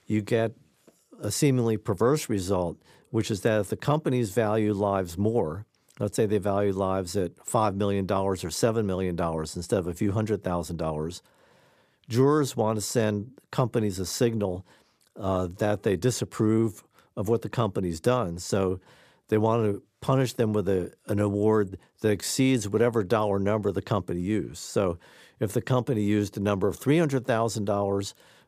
you get a seemingly perverse result, which is that if the companies value lives more, Let's say they value lives at $5 million or $7 million instead of a few hundred thousand dollars. Jurors want to send companies a signal uh, that they disapprove of what the company's done. So they want to punish them with a, an award that exceeds whatever dollar number the company used. So if the company used a number of $300,000,